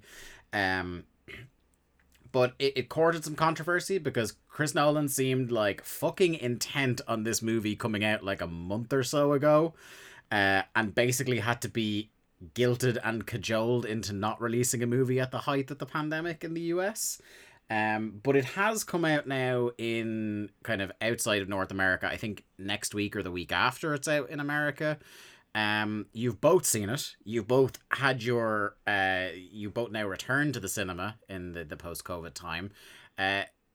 but it, it courted some controversy because chris nolan seemed like fucking intent on this movie coming out like a month or so ago uh and basically had to be guilted and cajoled into not releasing a movie at the height of the pandemic in the US. Um but it has come out now in kind of outside of North America. I think next week or the week after it's out in America. Um you've both seen it. You've both had your uh you both now returned to the cinema in the the post COVID time. Uh